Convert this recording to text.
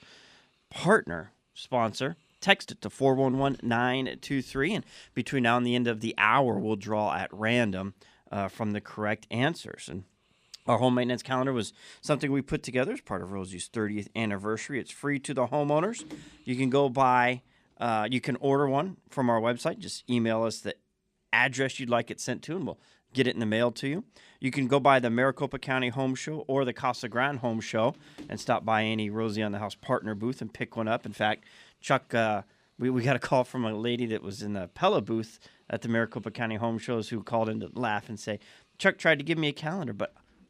partner sponsor? Text it to 411 923. And between now and the end of the hour, we'll draw at random uh, from the correct answers. And our home maintenance calendar was something we put together as part of Rosie's 30th anniversary. It's free to the homeowners. You can go buy, uh, you can order one from our website. Just email us the address you'd like it sent to, and we'll get it in the mail to you. You can go by the Maricopa County Home Show or the Casa Grande Home Show and stop by any Rosie on the House partner booth and pick one up. In fact, Chuck uh, we, we got a call from a lady that was in the Pella booth at the Maricopa County Home Shows who called in to laugh and say Chuck tried to give me a calendar but